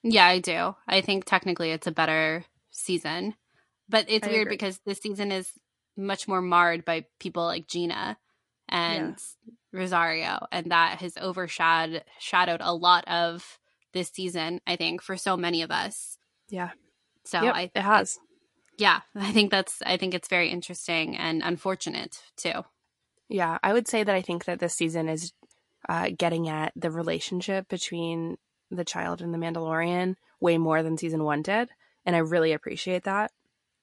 Yeah, I do. I think technically it's a better season. But it's I weird agree. because this season is much more marred by people like Gina and yeah. Rosario. And that has overshadowed overshad- a lot of this season, I think, for so many of us yeah so yep, I th- it has yeah i think that's i think it's very interesting and unfortunate too yeah i would say that i think that this season is uh getting at the relationship between the child and the mandalorian way more than season one did and i really appreciate that